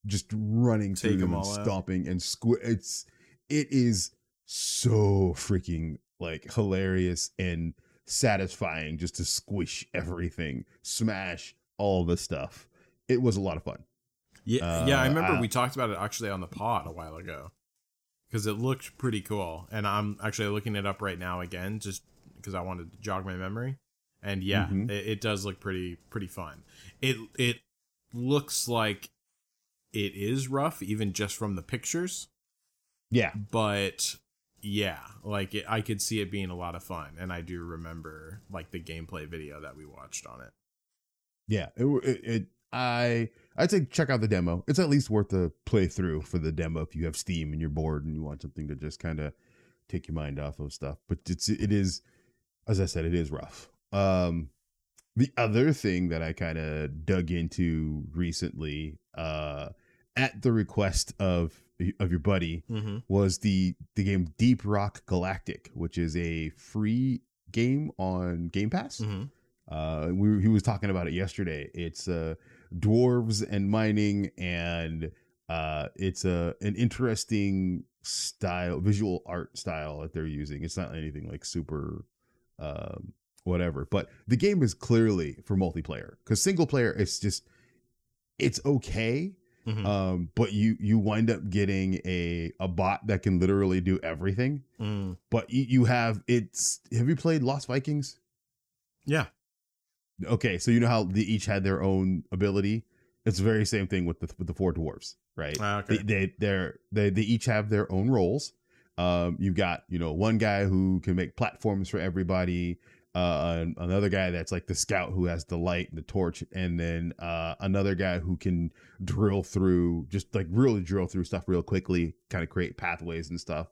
just running Take through them, them all and stomping out. and squish. It's it is so freaking like hilarious and satisfying just to squish everything, smash all the stuff. It was a lot of fun. Yeah, uh, yeah, I remember I, we talked about it actually on the pod a while ago. Cause it looked pretty cool. And I'm actually looking it up right now again, just because I wanted to jog my memory and yeah, mm-hmm. it, it does look pretty, pretty fun. It, it looks like it is rough even just from the pictures. Yeah. But yeah, like it, I could see it being a lot of fun and I do remember like the gameplay video that we watched on it. Yeah. It, it, it I I'd say check out the demo. It's at least worth a playthrough for the demo if you have Steam and you're bored and you want something to just kinda take your mind off of stuff. But it's it is as I said, it is rough. Um the other thing that I kinda dug into recently, uh at the request of of your buddy mm-hmm. was the the game Deep Rock Galactic, which is a free game on Game Pass. Mm-hmm. Uh we, he was talking about it yesterday. It's uh dwarves and mining and uh it's a an interesting style visual art style that they're using it's not anything like super um whatever but the game is clearly for multiplayer because single player it's just it's okay mm-hmm. um but you you wind up getting a a bot that can literally do everything mm. but you have it's have you played lost vikings? Yeah okay so you know how they each had their own ability it's the very same thing with the, with the four dwarves right ah, okay. they they they're, they they each have their own roles um you've got you know one guy who can make platforms for everybody uh, another guy that's like the scout who has the light and the torch and then uh another guy who can drill through just like really drill through stuff real quickly kind of create pathways and stuff